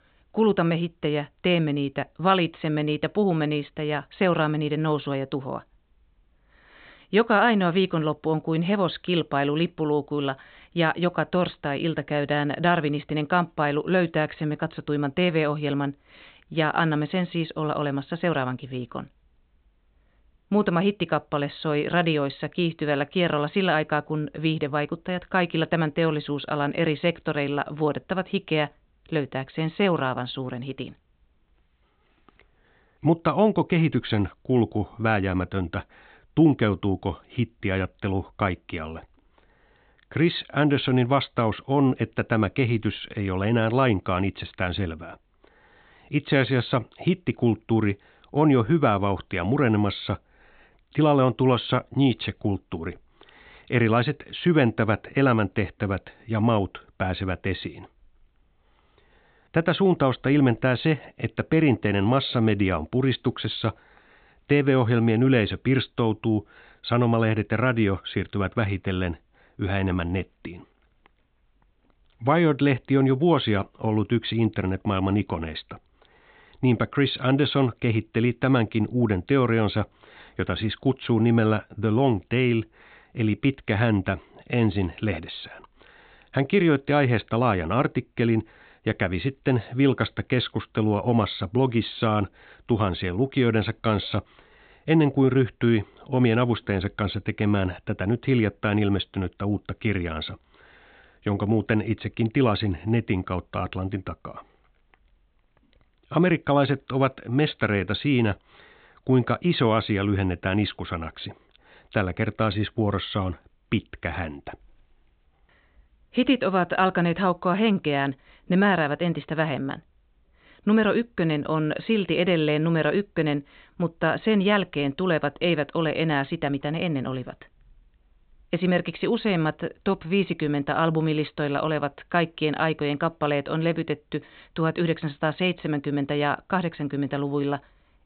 Kulutamme hittejä, teemme niitä, valitsemme niitä, puhumme niistä ja seuraamme niiden nousua ja tuhoa. Joka ainoa viikonloppu on kuin hevoskilpailu lippuluukuilla ja joka torstai-ilta käydään darwinistinen kamppailu löytääksemme katsotuimman TV-ohjelman ja annamme sen siis olla olemassa seuraavankin viikon. Muutama hittikappale soi radioissa kiihtyvällä kierrolla sillä aikaa, kun viihdevaikuttajat kaikilla tämän teollisuusalan eri sektoreilla vuodettavat hikeä löytääkseen seuraavan suuren hitin. Mutta onko kehityksen kulku vääjäämätöntä? Tunkeutuuko hittiajattelu kaikkialle? Chris Andersonin vastaus on, että tämä kehitys ei ole enää lainkaan itsestään selvää. Itse asiassa hittikulttuuri on jo hyvää vauhtia murenemassa – Tilalle on tulossa Nietzsche-kulttuuri. Erilaiset syventävät elämäntehtävät ja maut pääsevät esiin. Tätä suuntausta ilmentää se, että perinteinen massamedia on puristuksessa, TV-ohjelmien yleisö pirstoutuu, sanomalehdet ja radio siirtyvät vähitellen yhä enemmän nettiin. Wired-lehti on jo vuosia ollut yksi internetmaailman ikoneista. Niinpä Chris Anderson kehitteli tämänkin uuden teoriansa, jota siis kutsuu nimellä The Long Tail, eli pitkä häntä, ensin lehdessään. Hän kirjoitti aiheesta laajan artikkelin ja kävi sitten vilkasta keskustelua omassa blogissaan tuhansien lukijoidensa kanssa, ennen kuin ryhtyi omien avusteensa kanssa tekemään tätä nyt hiljattain ilmestynyttä uutta kirjaansa, jonka muuten itsekin tilasin netin kautta Atlantin takaa. Amerikkalaiset ovat mestareita siinä, kuinka iso asia lyhennetään iskusanaksi. Tällä kertaa siis vuorossa on pitkä häntä. Hitit ovat alkaneet haukkoa henkeään, ne määräävät entistä vähemmän. Numero ykkönen on silti edelleen numero ykkönen, mutta sen jälkeen tulevat eivät ole enää sitä mitä ne ennen olivat. Esimerkiksi useimmat top 50-albumilistoilla olevat kaikkien aikojen kappaleet on levytetty 1970- ja 80-luvuilla,